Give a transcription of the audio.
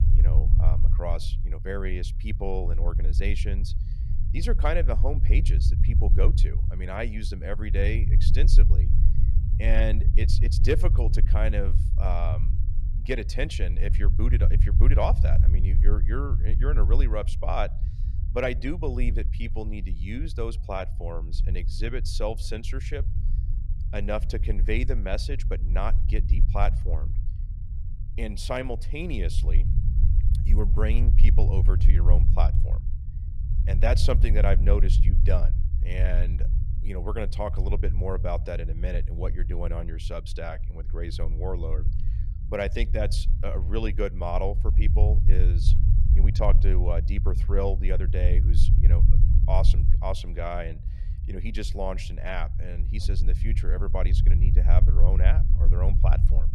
you know um, across you know various people and organizations these are kind of the home pages that people go to i mean i use them every day extensively and it's it's difficult to kind of um, get attention if you're booted if you're booted off that i mean you, you're you're you're in a really rough spot, but I do believe that people need to use those platforms and exhibit self censorship enough to convey the message but not get deplatformed and simultaneously you are bringing people over to your own platform and that's something that I've noticed you've done and you know we're going to talk a little bit more about that in a minute and what you're doing on your substack and with gray zone warlord but i think that's a really good model for people is you know we talked to a deeper thrill the other day who's you know awesome awesome guy and you know he just launched an app and he says in the future everybody's going to need to have their own app or their own platform